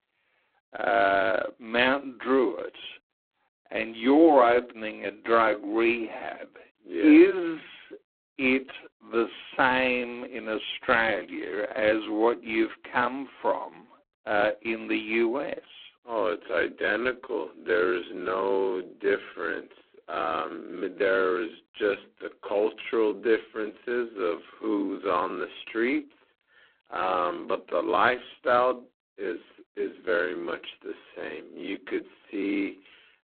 Mount Druitt, and you're opening a drug rehab. Yes. Is it the same in Australia as what you've come from uh, in the US? Oh, it's identical. There is no difference. Um, there is just the cultural differences of who's on the streets. Um, but the lifestyle is, is very much the same. You could see